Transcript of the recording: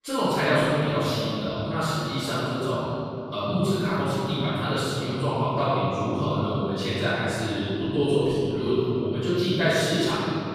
这种材料算是比较新的哦。那实际上这种。呃，木质卡扣式地板它的使用状况到底如何呢？我们现在还是不多做评论哦，我们就静待市场